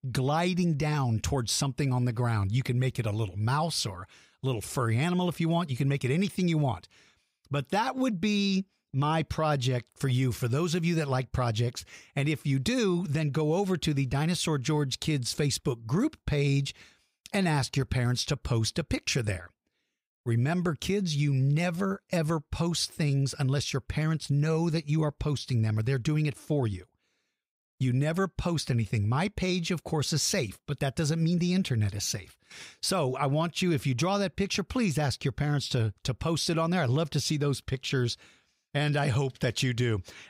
gliding down towards something on the ground. You can make it a little mouse or. Little furry animal, if you want. You can make it anything you want. But that would be my project for you, for those of you that like projects. And if you do, then go over to the Dinosaur George Kids Facebook group page and ask your parents to post a picture there. Remember, kids, you never ever post things unless your parents know that you are posting them or they're doing it for you you never post anything my page of course is safe but that doesn't mean the internet is safe so i want you if you draw that picture please ask your parents to, to post it on there i'd love to see those pictures and i hope that you do